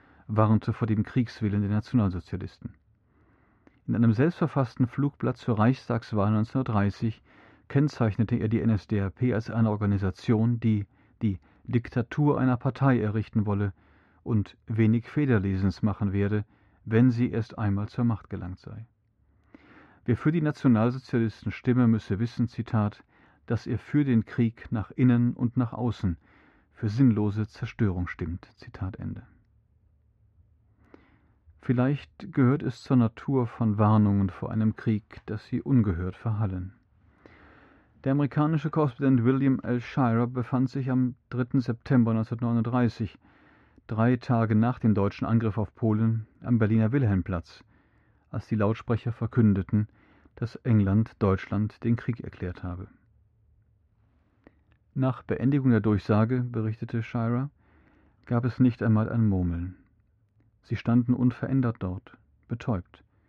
warnte vor dem Kriegswillen der Nationalsozialisten. In einem selbstverfassten Flugblatt zur Reichstagswahl 1930 kennzeichnete er die NSDAP als eine Organisation, die die Diktatur einer Partei errichten wolle und wenig Federlesens machen werde, wenn sie erst einmal zur Macht gelangt sei. Wer für die Nationalsozialisten stimme, müsse wissen, Zitat, dass er für den Krieg nach innen und nach außen für sinnlose Zerstörung stimmt, Zitat Ende. Vielleicht gehört es zur Natur von Warnungen vor einem Krieg, dass sie ungehört verhallen. Der amerikanische Korrespondent William L. Shira befand sich am 3. September 1939. Drei Tage nach dem deutschen Angriff auf Polen am Berliner Wilhelmplatz, als die Lautsprecher verkündeten, dass England Deutschland den Krieg erklärt habe. Nach Beendigung der Durchsage, berichtete Shira, gab es nicht einmal ein Murmeln. Sie standen unverändert dort, betäubt.